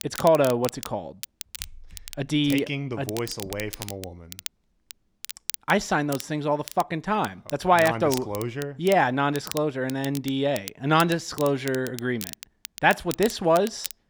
It's called a what's it called? A d taking the a, voice away from a woman. I sign those things all the fucking time. That's why I have to disclosure. Yeah, non disclosure, an NDA, a non disclosure agreement. That's what this was.